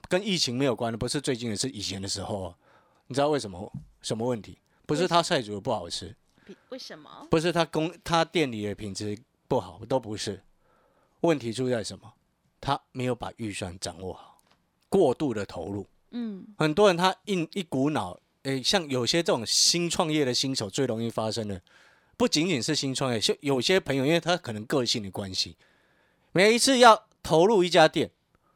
？跟疫情没有关的，不是最近的，是以前的时候啊。你知道为什么什么问题？不是他菜煮不好吃，为什么？不是他工他店里的品质不好，都不是。问题出在什么？他没有把预算掌握好，过度的投入。嗯，很多人他一一股脑，诶、欸，像有些这种新创业的新手最容易发生的，不仅仅是新创业，就有些朋友因为他可能个性的关系，每一次要投入一家店。